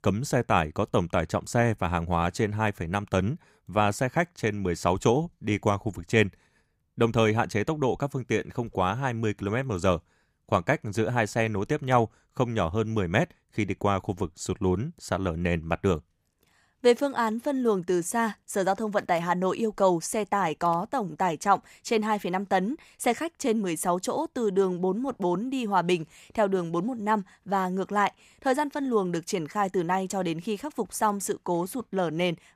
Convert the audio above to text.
cấm xe tải có tổng tải trọng xe và hàng hóa trên 2,5 tấn và xe khách trên 16 chỗ đi qua khu vực trên. Đồng thời hạn chế tốc độ các phương tiện không quá 20 km/h khoảng cách giữa hai xe nối tiếp nhau không nhỏ hơn 10 mét khi đi qua khu vực sụt lún, sạt lở nền mặt đường. Về phương án phân luồng từ xa, Sở Giao thông Vận tải Hà Nội yêu cầu xe tải có tổng tải trọng trên 2,5 tấn, xe khách trên 16 chỗ từ đường 414 đi Hòa Bình theo đường 415 và ngược lại. Thời gian phân luồng được triển khai từ nay cho đến khi khắc phục xong sự cố sụt lở nền